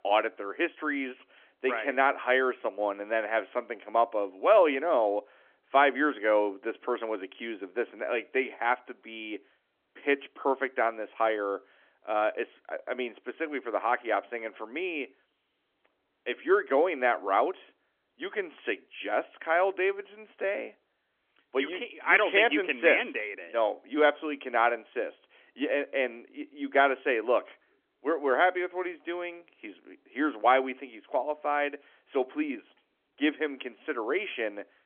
audit their histories. They right. cannot hire someone and then have something come up of well, you know, five years ago this person was accused of this and that. like they have to be pitch perfect on this hire. Uh, it's I mean specifically for the hockey ops thing. And for me, if you're going that route, you can suggest Kyle Davidson stay but you, you can't i don't you can't think you insist can mandate it. no you absolutely cannot insist you, and, and you got to say look we're, we're happy with what he's doing he's here's why we think he's qualified so please give him consideration